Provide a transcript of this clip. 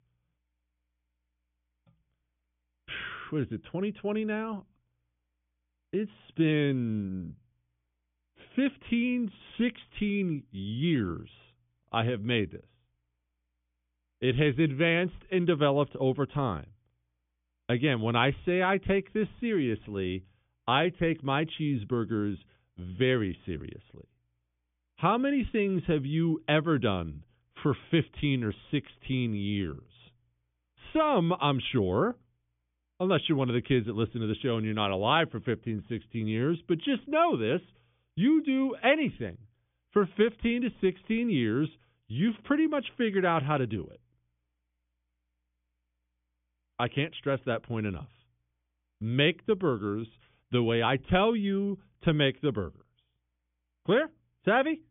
now? It's been 15, 16 years I have made this. It has advanced and developed over time. Again, when I say I take this seriously, I take my cheeseburgers very seriously. How many things have you ever done for 15 or 16 years? Some, I'm sure. Unless you're one of the kids that listen to the show and you're not alive for 15, 16 years, but just know this you do anything for 15 to 16 years, you've pretty much figured out how to do it. I can't stress that point enough. Make the burgers the way I tell you to make the burgers. Clear? Savvy?